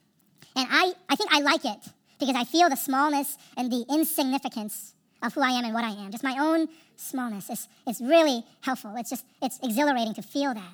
And I, I think I like it because I feel the smallness and the insignificance of who I am and what I am just my own smallness is it's really helpful it's just it's exhilarating to feel